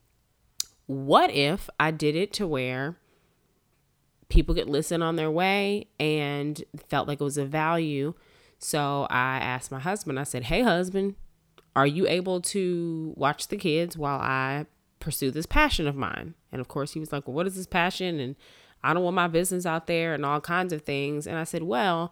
what if I did it to where people could listen on their way and felt like it was a value? So I asked my husband, I said, Hey husband, are you able to watch the kids while I pursue this passion of mine? And of course he was like, well, what is this passion? And I don't want my business out there and all kinds of things. And I said, Well,